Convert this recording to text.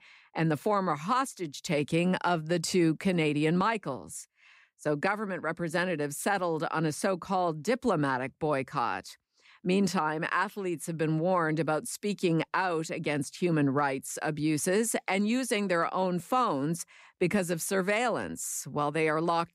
and the former hostage taking of the two Canadian Michaels. So, government representatives settled on a so called diplomatic boycott. Meantime, athletes have been warned about speaking out against human rights abuses and using their own phones because of surveillance while they are